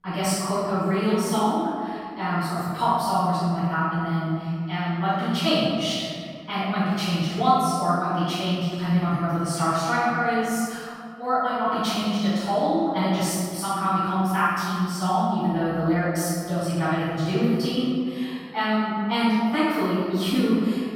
i guess quote a real song um, sort of a pop song or something like that and then um, might be changed and it might be changed once or it might be changed depending on whoever the star striker is or it might not be changed at all, and it just somehow becomes that team song, even though the lyrics don't seem to have anything to do with the team. Um, and thankfully, you